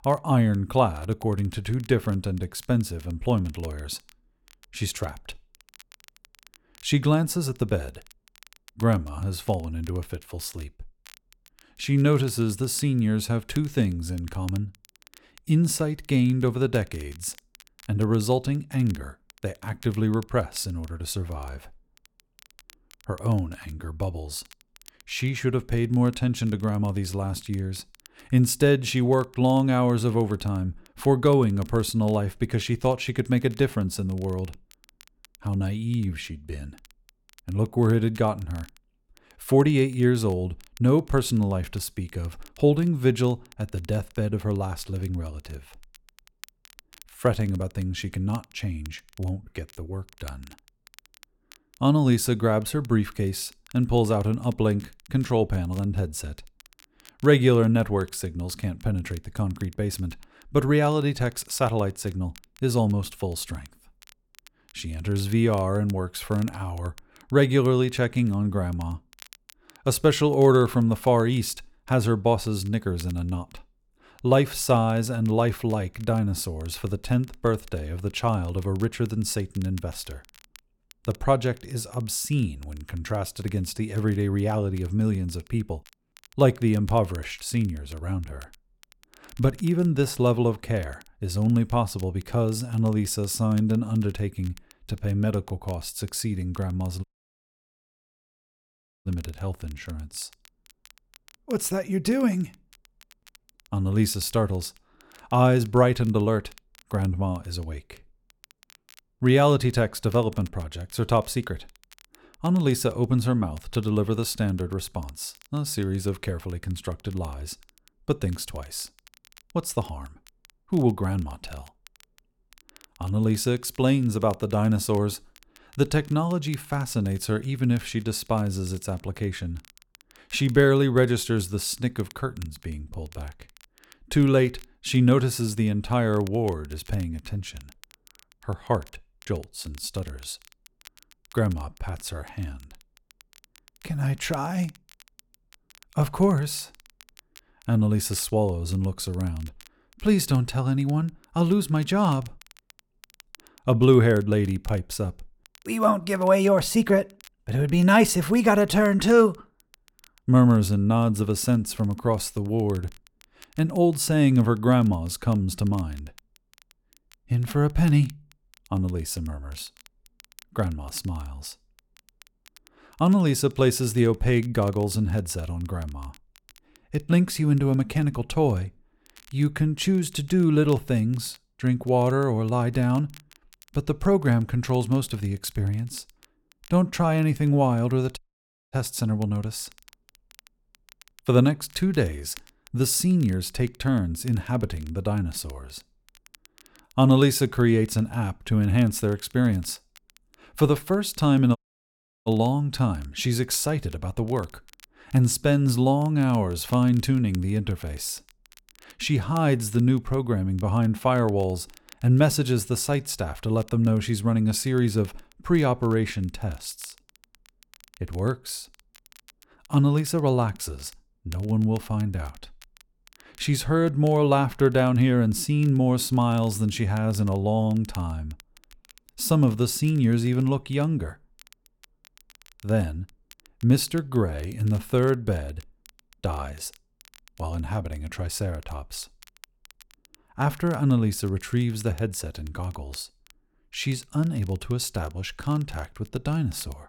are ironclad according to two different and expensive employment lawyers. She's trapped. She glances at the bed. Grandma has fallen into a fitful sleep. She notices the seniors have two things in common: insight gained over the decades and a resulting anger they actively repress in order to survive. Her own anger bubbles she should have paid more attention to Grandma these last years. Instead, she worked long hours of overtime, foregoing a personal life because she thought she could make a difference in the world. How naive she'd been. And look where it had gotten her 48 years old, no personal life to speak of, holding vigil at the deathbed of her last living relative. Fretting about things she cannot change won't get the work done. Annalisa grabs her briefcase. And pulls out an uplink, control panel, and headset. Regular network signals can't penetrate the concrete basement, but RealityTech's satellite signal is almost full strength. She enters VR and works for an hour, regularly checking on grandma. A special order from the Far East has her boss's knickers in a knot. Life-size and life-like dinosaurs for the tenth birthday of the child of a richer-than-Satan investor. The project is obscene when contrasted against the everyday reality of millions of people, like the impoverished seniors around her. But even this level of care is only possible because Annalisa signed an undertaking to pay medical costs exceeding grandma's limited health insurance. What's that you're doing? Annalisa startles. Eyes bright and alert, Grandma is awake. Reality tech's development projects are top secret. Annalisa opens her mouth to deliver the standard response, a series of carefully constructed lies, but thinks twice. What's the harm? Who will Grandma tell? Annalisa explains about the dinosaurs. The technology fascinates her even if she despises its application. She barely registers the snick of curtains being pulled back. Too late, she notices the entire ward is paying attention. Her heart jolts and stutters. Grandma pats her hand. Can I try? Of course. Annalisa swallows and looks around. Please don't tell anyone. I'll lose my job. A blue haired lady pipes up. We won't give away your secret, but it would be nice if we got a turn, too. Murmurs and nods of assents from across the ward. An old saying of her grandma's comes to mind. In for a penny, Annalisa murmurs. Grandma smiles. Annalisa places the opaque goggles and headset on Grandma. It links you into a mechanical toy. You can choose to do little things, drink water, or lie down, but the program controls most of the experience. Don't try anything wild, or the test center will notice. For the next two days, the seniors take turns inhabiting the dinosaurs. Annalisa creates an app to enhance their experience. For the first time in a long time, she's excited about the work and spends long hours fine tuning the interface. She hides the new programming behind firewalls and messages the site staff to let them know she's running a series of pre operation tests. It works. Annalisa relaxes. No one will find out. She's heard more laughter down here and seen more smiles than she has in a long time. Some of the seniors even look younger. Then, Mr. Gray in the third bed dies while inhabiting a triceratops. After Annalisa retrieves the headset and goggles, she's unable to establish contact with the dinosaur.